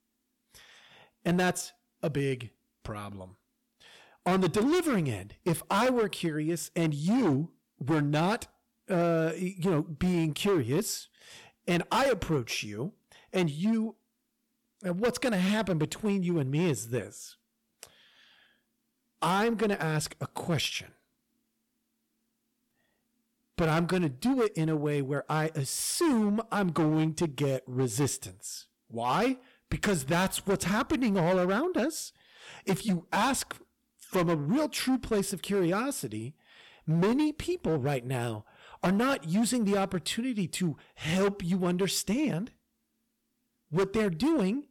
And that's a big problem. On the delivering end, if I were curious and you were not. Uh, you know, being curious and I approach you and you, and what's going to happen between you and me is this. I'm going to ask a question, but I'm going to do it in a way where I assume I'm going to get resistance. Why? Because that's what's happening all around us. If you ask from a real true place of curiosity, many people right now, are not using the opportunity to help you understand. What they're doing